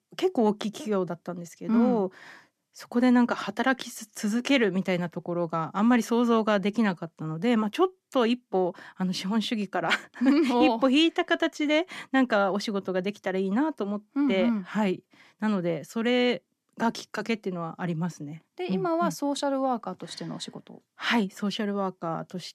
結構大きい企業だったんですけど、うん、そこでなんか働き続けるみたいなところがあんまり想像ができなかったので、まあ、ちょっと一歩あの資本主義から一歩引いた形でなんかお仕事ができたらいいなと思って、うんうんはい、なのでそれを。がきっっかけっていうのはあります、ね、で今はソーシャルワーカーとしてのお仕事を、うん、はいソーシャルワーカーとし